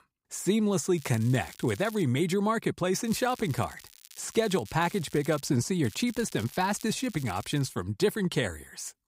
seamlessly connect with every major marketplace and shopping cart. Schedule package pickups and see your cheapest and fastest shipping options from different carriers